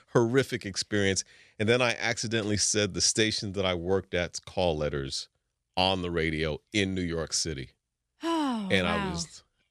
Horrific experience, and then I accidentally said the station that I worked at's call letters on the radio in New York City, oh, and wow. I was,